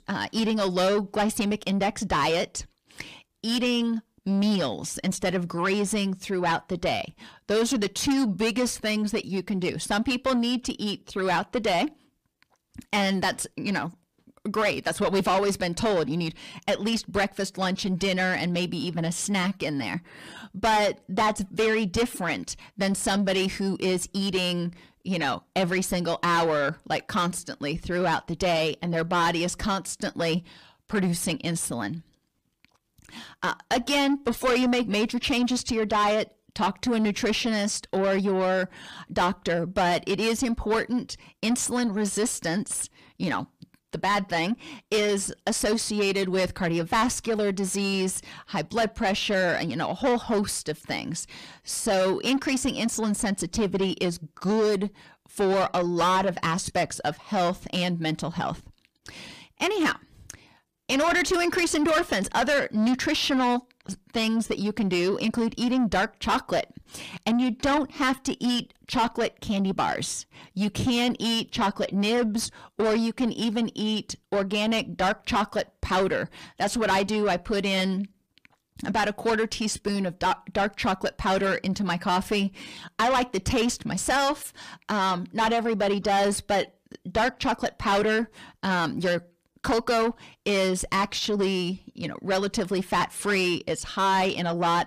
uh, eating a low glycemic index diet eating meals instead of grazing throughout the day those are the two biggest things that you can do some people need to eat throughout the day and that's you know great that's what we've always been told you need at least breakfast lunch and dinner and maybe even a snack in there but that's very different than somebody who is eating you know every single hour like constantly throughout the day and their body is constantly producing insulin uh, again before you make major changes to your diet Talk to a nutritionist or your doctor, but it is important. Insulin resistance, you know, the bad thing, is associated with cardiovascular disease, high blood pressure, and, you know, a whole host of things. So, increasing insulin sensitivity is good for a lot of aspects of health and mental health. Anyhow, in order to increase endorphins, other nutritional things that you can do include eating dark chocolate. And you don't have to eat chocolate candy bars. You can eat chocolate nibs or you can even eat organic dark chocolate powder. That's what I do. I put in about a quarter teaspoon of dark chocolate powder into my coffee. I like the taste myself. Um, not everybody does, but dark chocolate powder um your cocoa is actually you know, relatively fat free. It's high in a lot